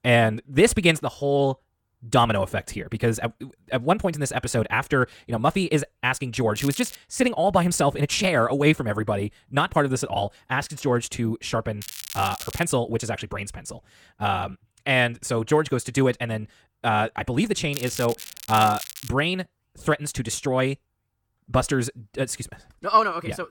And this begins the whole domino effect here because at, at one point in this episode after, you know, Muffy is asking George, who is just sitting all by himself in a chair away from everybody, not part of this at all, asks George to sharpen uh, her pencil, which is actually Brain's pencil, um, and so George goes to do it, and then uh, I believe the chain is so uh, Brain threatens to destroy Buster's. Uh, excuse me. No. Oh no. Okay. Yeah. So